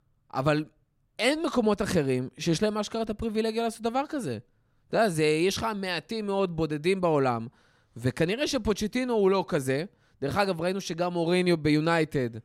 אבל אין מקומות אחרים שיש להם אשכרה את הפריבילגיה לעשות דבר כזה. אתה יודע, uh, יש לך מעטים מאוד בודדים בעולם, וכנראה שפוצ'טינו הוא לא כזה. דרך אגב, ראינו שגם אוריניו ביונייטד